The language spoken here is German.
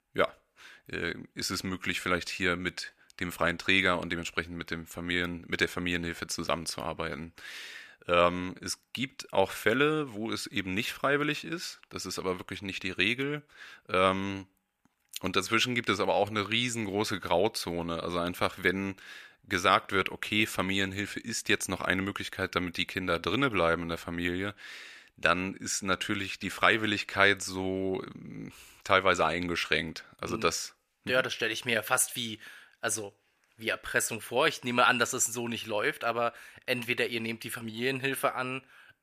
ja, äh, ist es möglich, vielleicht hier mit dem freien Träger und dementsprechend mit dem Familien, mit der Familienhilfe zusammenzuarbeiten. Ähm, es gibt auch Fälle, wo es eben nicht freiwillig ist, das ist aber wirklich nicht die Regel. Ähm, und dazwischen gibt es aber auch eine riesengroße Grauzone. Also einfach, wenn gesagt wird, okay, Familienhilfe ist jetzt noch eine Möglichkeit, damit die Kinder drinnen bleiben in der Familie, dann ist natürlich die Freiwilligkeit so teilweise eingeschränkt. Also das, ja, das stelle ich mir ja fast wie, also wie Erpressung vor. Ich nehme an, dass es so nicht läuft. Aber entweder ihr nehmt die Familienhilfe an